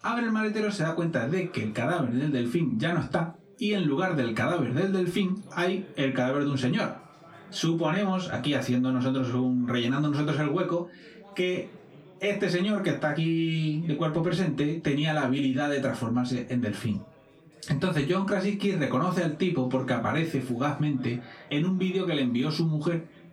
abre el maletero, se da cuenta de que el cadáver del delfín ya no está, y en lugar del cadáver del delfín, hay el cadáver de un señor. Suponemos, aquí haciendo nosotros un rellenando nosotros el hueco, que este señor que está aquí de cuerpo presente tenía la habilidad de transformarse en delfín. Entonces John Krasinski reconoce al tipo porque aparece fugazmente en un vídeo que le envió su mujer